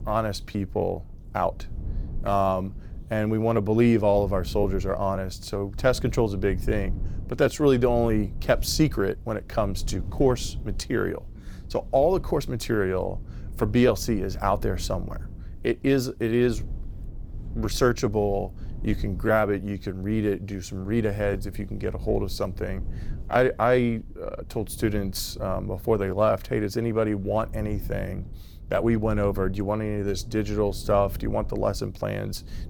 honest people out um, and we want to believe all of our soldiers are honest so test controls is a big thing but that's really the only kept secret when it comes to course material mm-hmm. so all the course material for blc is out there somewhere it is it is researchable you can grab it you can read it do some read aheads if you can get a hold of something i, I uh, told students um, before they left hey does anybody want anything that we went over do you want any of this digital stuff do you want the lesson plans